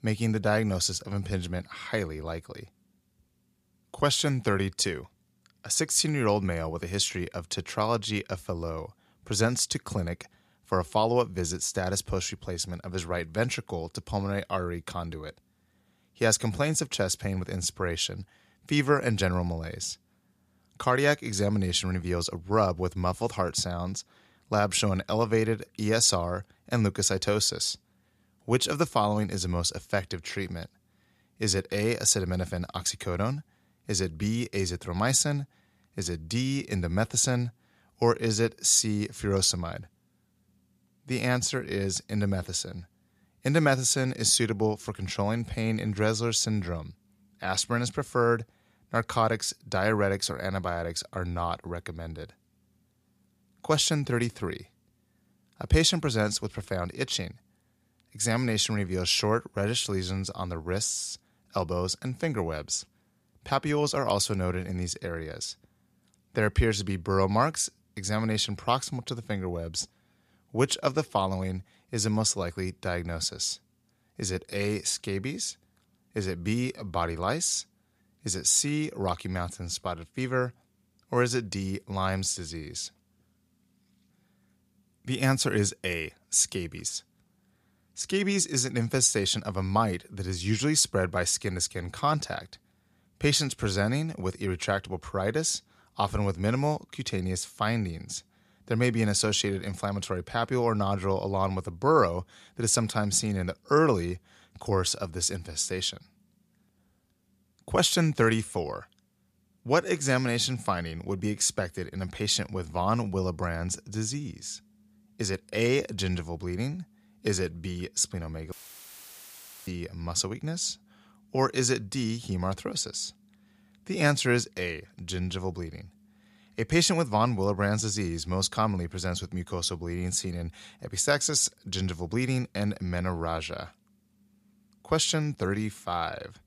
making the diagnosis of impingement highly likely. Question 32. A 16-year-old male with a history of Tetralogy of Fallot presents to clinic for a follow-up visit status post-replacement of his right ventricle to pulmonary artery conduit. He has complaints of chest pain with inspiration, fever, and general malaise. Cardiac examination reveals a rub with muffled heart sounds, Labs show an elevated ESR and leukocytosis. Which of the following is the most effective treatment? Is it A, acetaminophen oxycodone? Is it B, azithromycin? Is it D, indomethacin? Or is it C, furosemide? The answer is indomethacin. Indomethacin is suitable for controlling pain in Dressler syndrome. Aspirin is preferred. Narcotics, diuretics, or antibiotics are not recommended. Question 33. A patient presents with profound itching. Examination reveals short reddish lesions on the wrists, elbows, and finger webs. Papules are also noted in these areas. There appears to be burrow marks. Examination proximal to the finger webs. Which of the following is the most likely diagnosis? Is it A, scabies? Is it B, body lice? Is it C, Rocky Mountain spotted fever? Or is it D, Lyme's disease? The answer is A. Scabies. Scabies is an infestation of a mite that is usually spread by skin-to-skin contact. Patients presenting with irretractable pruritus often with minimal cutaneous findings. There may be an associated inflammatory papule or nodule along with a burrow that is sometimes seen in the early course of this infestation. Question thirty-four: What examination finding would be expected in a patient with von Willebrand's disease? Is it A, gingival bleeding? Is it B, splenomegaly? muscle weakness? Or is it D, hemarthrosis? The answer is A, gingival bleeding. A patient with von Willebrand's disease most commonly presents with mucosal bleeding seen in epistaxis, gingival bleeding, and menorrhagia. Question